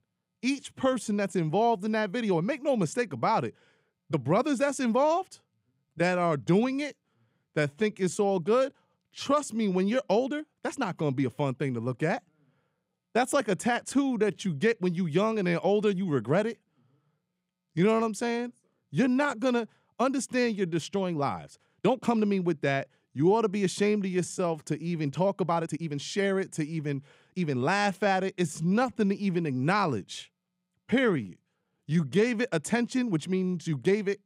each person that's involved in that video, and make no mistake about it, the brothers that's involved that are doing it, that think it's all good. Trust me, when you're older, that's not gonna be a fun thing to look at that's like a tattoo that you get when you're young and then older you regret it you know what i'm saying you're not gonna understand you're destroying lives don't come to me with that you ought to be ashamed of yourself to even talk about it to even share it to even even laugh at it it's nothing to even acknowledge period you gave it attention which means you gave it